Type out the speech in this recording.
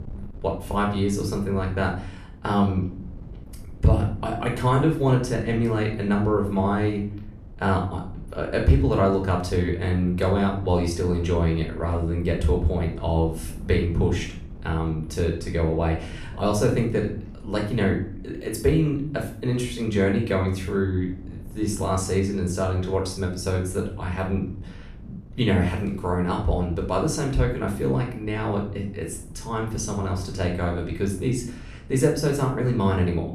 what, five years or something like that. Um, but I, I kind of wanted to emulate a number of my, uh, uh, people that i look up to and go out while you're still enjoying it rather than get to a point of being pushed um, to, to go away. i also think that, like you know, it's been a f- an interesting journey going through this last season and starting to watch some episodes that I hadn't you know hadn't grown up on. but by the same token, I feel like now it, it's time for someone else to take over because these these episodes aren't really mine anymore.